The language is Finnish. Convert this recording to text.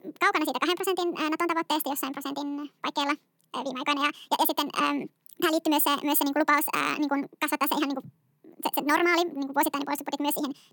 kaukana siitä kahden prosentin Naton tavoitteesta, jossain prosentin paikkeilla – viime aikoina. Ja, ja, ja sitten äm, tähän liittyy myös se, myös se niin kuin lupaus ää, niin kuin kasvattaa se ihan niin kuin se, se normaali niin – vuosittainen niin puolustusbudget myös